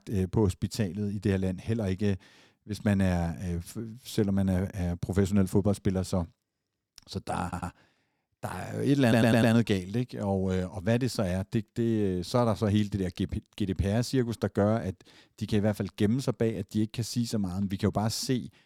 på hospitalet i det her land, heller ikke, hvis man er, selvom man er professionel fodboldspiller, så, så der, der er jo et eller andet galt, ikke? Og, og hvad det så er, det, det, så er der så hele det der GDPR-cirkus, der gør, at de kan i hvert fald gemme sig bag, at de ikke kan sige så meget, vi kan jo bare se,